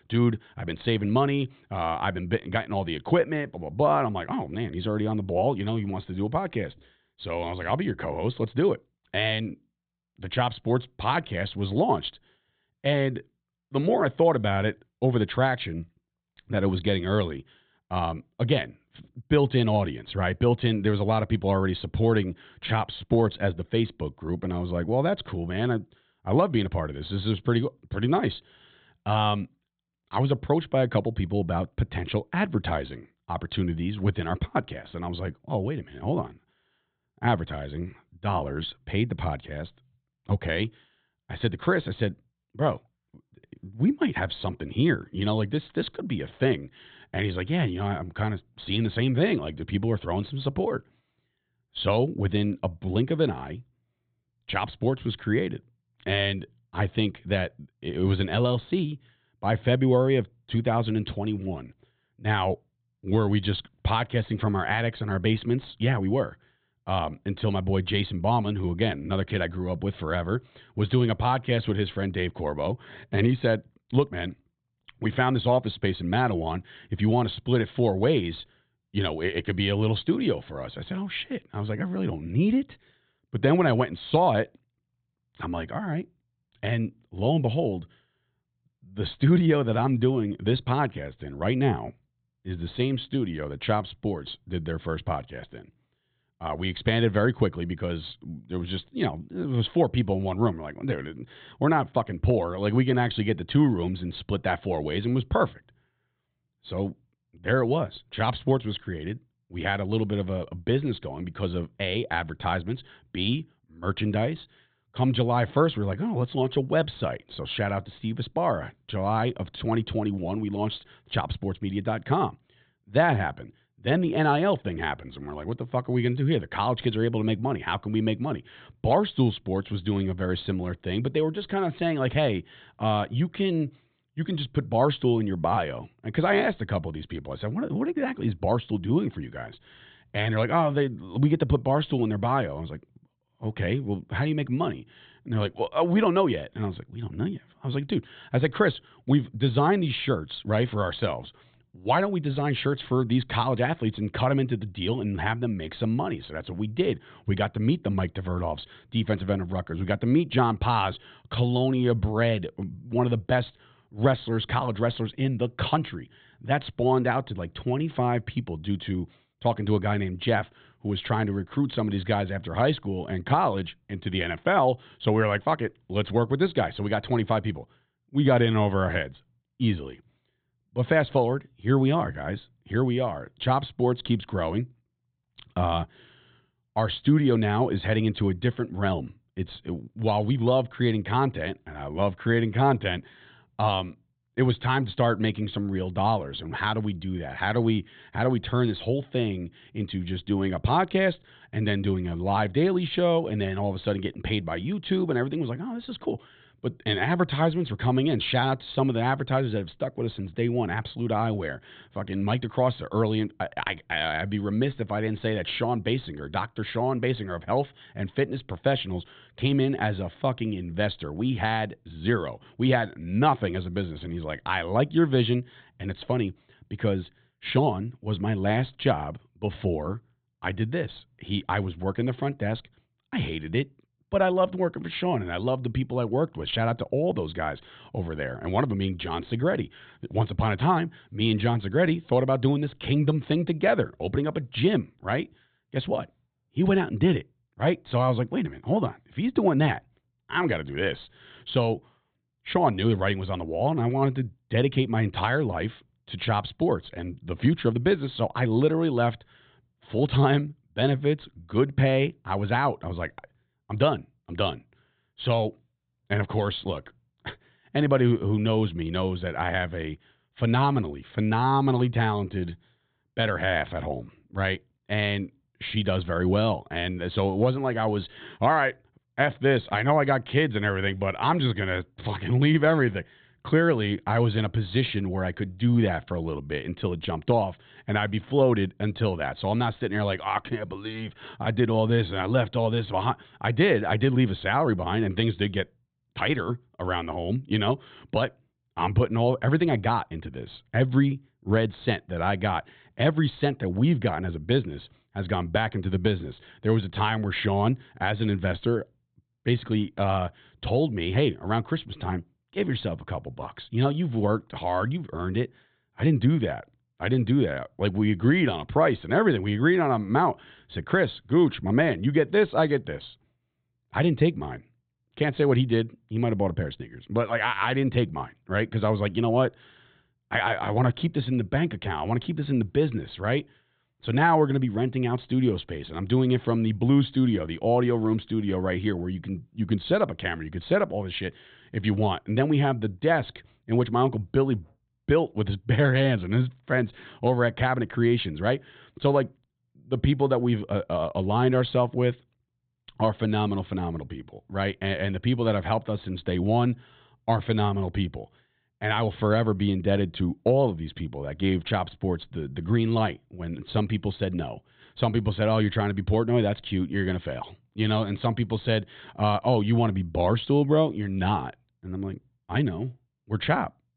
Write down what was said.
dude, I've been saving money. Uh, I've been getting all the equipment, blah, blah, blah. And I'm like, oh man, he's already on the ball. You know, he wants to do a podcast. So I was like, I'll be your co host. Let's do it. And the Chop Sports podcast was launched. And the more I thought about it over the traction that it was getting early, um, Again, f- built-in audience, right? Built-in. There was a lot of people already supporting Chop Sports as the Facebook group, and I was like, "Well, that's cool, man. I, I love being a part of this. This is pretty, pretty nice." Um, I was approached by a couple people about potential advertising opportunities within our podcast, and I was like, "Oh, wait a minute, hold on." Advertising dollars paid the podcast. Okay, I said to Chris, I said, "Bro." We might have something here, you know, like this. This could be a thing, and he's like, Yeah, you know, I'm kind of seeing the same thing. Like the people are throwing some support. So, within a blink of an eye, Chop Sports was created, and I think that it was an LLC by February of 2021. Now, were we just podcasting from our attics and our basements? Yeah, we were. Um, until my boy Jason Bauman, who again another kid I grew up with forever, was doing a podcast with his friend Dave Corbo, and he said, "Look, man, we found this office space in Madawan. If you want to split it four ways, you know it, it could be a little studio for us." I said, "Oh shit!" I was like, "I really don't need it," but then when I went and saw it, I'm like, "All right." And lo and behold, the studio that I'm doing this podcast in right now is the same studio that Chop Sports did their first podcast in. Uh, we expanded very quickly because there was just, you know, it was four people in one room. We're like, we're not fucking poor. Like, we can actually get the two rooms and split that four ways, and it was perfect. So there it was. Chop Sports was created. We had a little bit of a, a business going because of, A, advertisements, B, merchandise. Come July 1st, we we're like, oh, let's launch a website. So shout out to Steve Espara. July of 2021, we launched chopsportsmedia.com. That happened. Then the NIL thing happens, and we're like, "What the fuck are we going to do here?" The college kids are able to make money. How can we make money? Barstool Sports was doing a very similar thing, but they were just kind of saying, "Like, hey, uh, you can, you can just put Barstool in your bio." Because I asked a couple of these people, I said, what, are, "What exactly is Barstool doing for you guys?" And they're like, "Oh, they, we get to put Barstool in their bio." I was like, "Okay, well, how do you make money?" And they're like, "Well, uh, we don't know yet." And I was like, "We don't know yet." I was like, "Dude," I said, like, "Chris, we've designed these shirts right for ourselves." Why don't we design shirts for these college athletes and cut them into the deal and have them make some money? So that's what we did. We got to meet the Mike DeVerdoffs, defensive end of Rutgers. We got to meet John Paz, Colonia Bread, one of the best wrestlers, college wrestlers in the country. That spawned out to like 25 people due to talking to a guy named Jeff who was trying to recruit some of these guys after high school and college into the NFL. So we were like, fuck it, let's work with this guy. So we got 25 people. We got in over our heads easily. But fast forward, here we are, guys. Here we are. Chop Sports keeps growing. Uh, our studio now is heading into a different realm. It's it, while we love creating content, and I love creating content. Um, it was time to start making some real dollars. And how do we do that? How do we how do we turn this whole thing into just doing a podcast and then doing a live daily show and then all of a sudden getting paid by YouTube and everything was like, oh, this is cool. But and advertisements were coming in. Shout out to some of the advertisers that have stuck with us since day one. Absolute eyewear, fucking Mike DeCross. The early, in, I, I I'd be remiss if I didn't say that Sean Basinger, Doctor Sean Basinger of Health and Fitness Professionals, came in as a fucking investor. We had zero, we had nothing as a business, and he's like, "I like your vision." And it's funny because Sean was my last job before I did this. He, I was working the front desk. I hated it. But I loved working for Sean and I loved the people I worked with. Shout out to all those guys over there. And one of them being John Segretti. Once upon a time, me and John Segretti thought about doing this kingdom thing together, opening up a gym, right? Guess what? He went out and did it, right? So I was like, wait a minute, hold on. If he's doing that, I'm going to do this. So Sean knew the writing was on the wall and I wanted to dedicate my entire life to chop sports and the future of the business. So I literally left full time benefits, good pay. I was out. I was like, I'm done. I'm done. So, and of course, look, anybody who knows me knows that I have a phenomenally, phenomenally talented better half at home, right? And she does very well. And so it wasn't like I was, all right, F this. I know I got kids and everything, but I'm just going to fucking leave everything. Clearly, I was in a position where I could do that for a little bit until it jumped off, and I'd be floated until that. So I'm not sitting here like oh, I can't believe I did all this and I left all this behind. I did. I did leave a salary behind, and things did get tighter around the home, you know. But I'm putting all everything I got into this. Every red cent that I got, every cent that we've gotten as a business has gone back into the business. There was a time where Sean, as an investor, basically uh, told me, "Hey, around Christmas time." Give yourself a couple bucks. You know you've worked hard. You've earned it. I didn't do that. I didn't do that. Like we agreed on a price and everything. We agreed on a amount. I said Chris Gooch, my man. You get this. I get this. I didn't take mine. Can't say what he did. He might have bought a pair of sneakers. But like I, I didn't take mine, right? Because I was like, you know what? I I, I want to keep this in the bank account. I want to keep this in the business, right? So now we're going to be renting out studio space, and I'm doing it from the Blue Studio, the Audio Room Studio right here, where you can you can set up a camera, you can set up all this shit if you want. And then we have the desk in which my uncle Billy built with his bare hands and his friends over at Cabinet Creations, right? So like the people that we've uh, uh, aligned ourselves with are phenomenal, phenomenal people, right? And, and the people that have helped us since day one are phenomenal people and i will forever be indebted to all of these people that gave chop sports the, the green light when some people said no some people said oh you're trying to be portnoy that's cute you're gonna fail you know and some people said uh, oh you want to be barstool bro you're not and i'm like i know we're chop